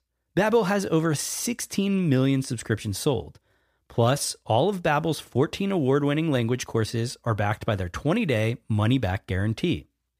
Babel has over 16 million subscriptions sold. Plus, all of Babel's 14 award-winning language courses are backed by their 20-day money-back guarantee.